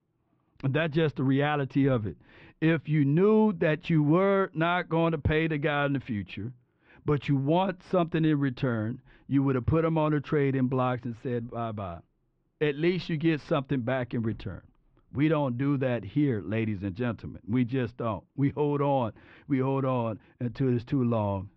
And that's just the reality of it. If you knew that you were not going to pay the guy in the future, but you want something in return, you would have put him on the in blocks and said, bye-bye. At least you get something back in return. We don't do that here, ladies and gentlemen. We just don't. We hold on, we hold on until it's too long